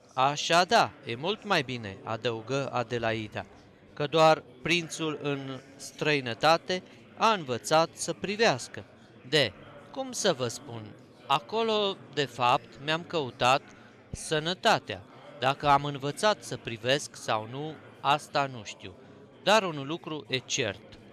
Așa da, e mult mai bine," adăugă Adelaida. Că doar prințul în străinătate a învățat să privească. De, cum să vă spun, acolo, de fapt, mi-am căutat sănătatea. Dacă am învățat să privesc sau nu, asta nu știu. Dar un lucru e cert,